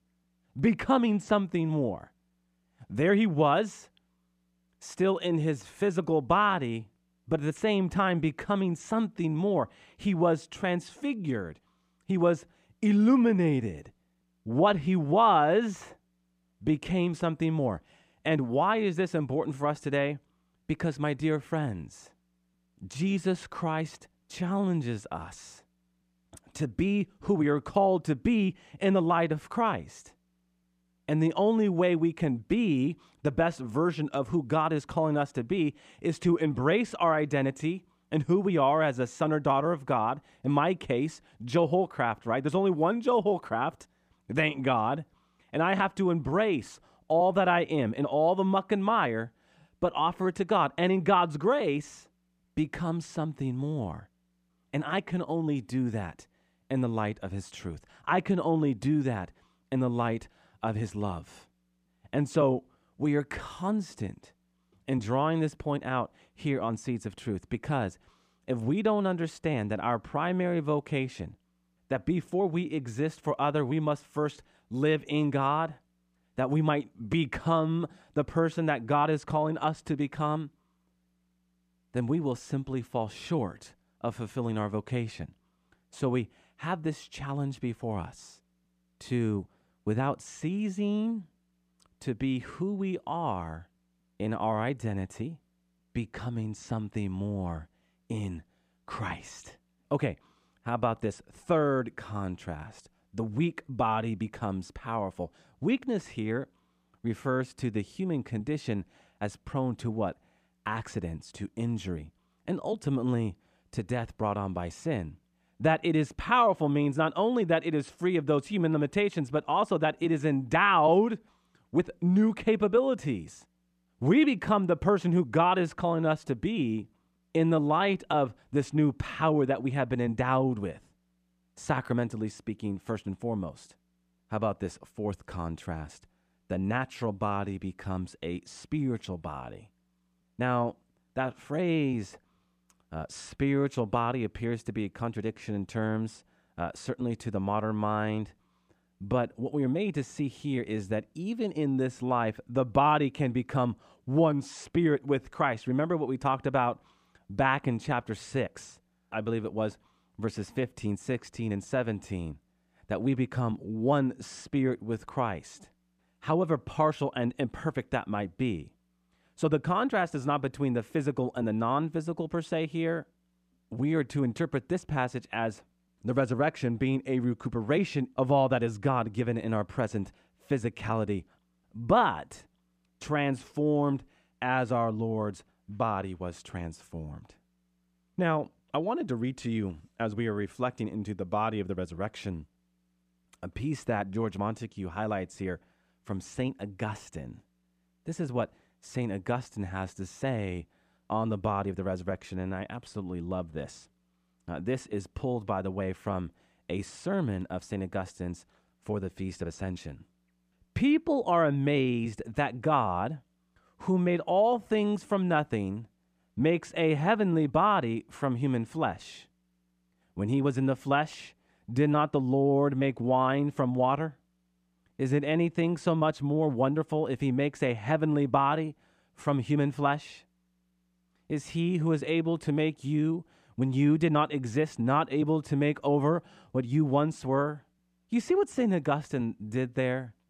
becoming something more. There he was, still in his physical body, but at the same time becoming something more. He was transfigured, he was illuminated. What he was became something more. And why is this important for us today? Because, my dear friends, Jesus Christ challenges us to be who we are called to be in the light of Christ. And the only way we can be the best version of who God is calling us to be is to embrace our identity and who we are as a son or daughter of God. In my case, Joe Holcraft, right? There's only one Joe Holcraft, thank God. And I have to embrace all that I am in all the muck and mire, but offer it to God. And in God's grace, become something more and i can only do that in the light of his truth i can only do that in the light of his love and so we are constant in drawing this point out here on seeds of truth because if we don't understand that our primary vocation that before we exist for other we must first live in god that we might become the person that god is calling us to become then we will simply fall short of fulfilling our vocation. So we have this challenge before us to, without ceasing to be who we are in our identity, becoming something more in Christ. Okay, how about this third contrast? The weak body becomes powerful. Weakness here refers to the human condition as prone to what? Accidents, to injury, and ultimately to death brought on by sin. That it is powerful means not only that it is free of those human limitations, but also that it is endowed with new capabilities. We become the person who God is calling us to be in the light of this new power that we have been endowed with. Sacramentally speaking, first and foremost, how about this fourth contrast? The natural body becomes a spiritual body. Now, that phrase, uh, spiritual body, appears to be a contradiction in terms, uh, certainly to the modern mind. But what we are made to see here is that even in this life, the body can become one spirit with Christ. Remember what we talked about back in chapter six, I believe it was verses 15, 16, and 17, that we become one spirit with Christ, however partial and imperfect that might be. So, the contrast is not between the physical and the non physical per se here. We are to interpret this passage as the resurrection being a recuperation of all that is God given in our present physicality, but transformed as our Lord's body was transformed. Now, I wanted to read to you, as we are reflecting into the body of the resurrection, a piece that George Montague highlights here from St. Augustine. This is what St. Augustine has to say on the body of the resurrection, and I absolutely love this. Now, this is pulled, by the way, from a sermon of St. Augustine's for the Feast of Ascension. People are amazed that God, who made all things from nothing, makes a heavenly body from human flesh. When he was in the flesh, did not the Lord make wine from water? Is it anything so much more wonderful if he makes a heavenly body from human flesh? Is he who is able to make you when you did not exist not able to make over what you once were? You see what St. Augustine did there?